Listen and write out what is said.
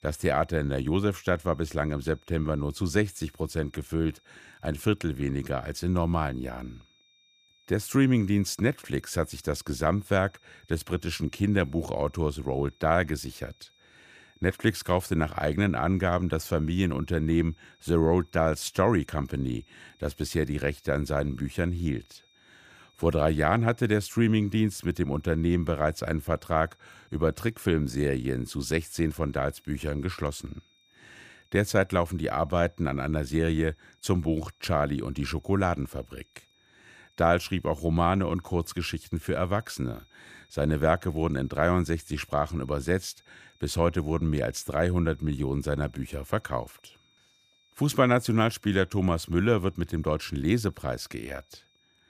Das Theater in der Josefstadt war bislang im September nur zu 60 Prozent gefüllt, ein Viertel weniger als in normalen Jahren. Der Streamingdienst Netflix hat sich das Gesamtwerk des britischen Kinderbuchautors Roald Dahl gesichert. Netflix kaufte nach eigenen Angaben das Familienunternehmen The Roald Dahl Story Company, das bisher die Rechte an seinen Büchern hielt. Vor drei Jahren hatte der Streamingdienst mit dem Unternehmen bereits einen Vertrag über Trickfilmserien zu 16 von Dahls Büchern geschlossen. Derzeit laufen die Arbeiten an einer Serie zum Buch Charlie und die Schokoladenfabrik. Dahl schrieb auch Romane und Kurzgeschichten für Erwachsene. Seine Werke wurden in 63 Sprachen übersetzt. Bis heute wurden mehr als 300 Millionen seiner Bücher verkauft. Fußballnationalspieler Thomas Müller wird mit dem deutschen Lesepreis geehrt.